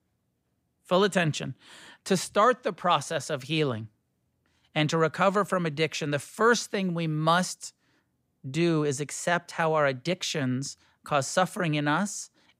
Full attention, to start the process of healing, and to recover from addiction. The first thing we must do is accept how our addictions cause suffering in us